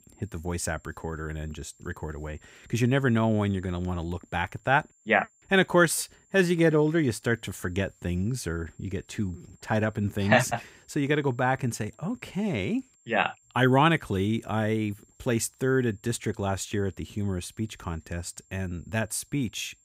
hit the voice app recorder and then just record away because you never know when you're going to want to look back at that. Yeah. And of course, as you get older, you start to forget things or you get too tied up in things. so you got to go back and say, "Okay." Yeah. Ironically, I placed 3rd at district last year at the humorous speech contest and that speech,